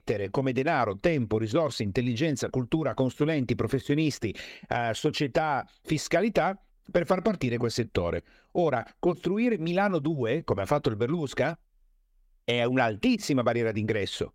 come denaro, tempo, risorse, intelligenza, cultura, consulenti, professionisti, eh, società, fiscalità per far partire quel settore ora, costruire Milano 2 come ha fatto il Berlusca è un'altissima barriera d'ingresso